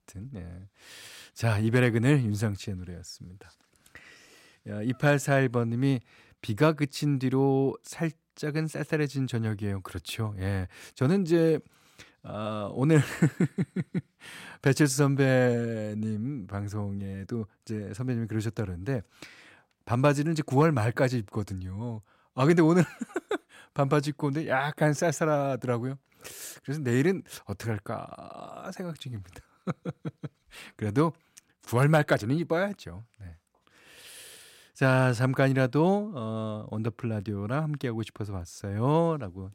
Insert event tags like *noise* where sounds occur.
예. 자, 이별의 그늘 윤상 씨의 노래였습니다. 2841번님이 비가 그친 뒤로 살짝은 쌀쌀해진 저녁이에요. 그렇죠. 예. 저는 이제, 아, 오늘, *laughs* 배철수 선배님 방송에도 이제 선배님이 그러셨다는데, 반바지는 이제 9월 말까지 입거든요. 아, 근데 오늘 *laughs* 반바지 입고 오는데 약간 쌀쌀하더라고요. 그래서 내일은 어떻게할까 생각 중입니다. *laughs* 그래도 9월 말까지는 입어야죠 네. 자, 잠깐이라도, 어, 원더풀 라디오랑 함께하고 싶어서 왔어요. 라고